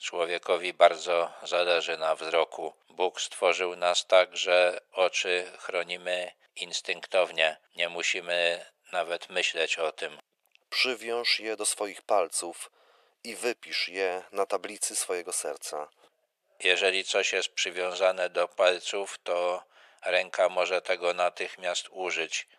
Człowiekowi bardzo zależy na wzroku. Bóg stworzył nas tak, że oczy chronimy instynktownie, nie musimy nawet myśleć o tym. Przywiąż je do swoich palców i wypisz je na tablicy swojego serca. Jeżeli coś jest przywiązane do palców, to ręka może tego natychmiast użyć.